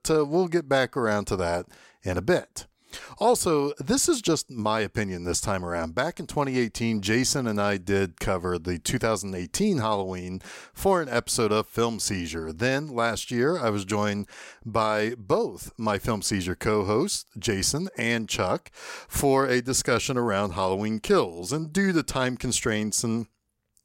uh, we'll get back around to that in a bit. Also, this is just my opinion this time around. Back in 2018, Jason and I did cover the 2018 Halloween for an episode of Film Seizure. Then last year, I was joined by both my Film Seizure co hosts, Jason and Chuck, for a discussion around Halloween Kills. And due to time constraints and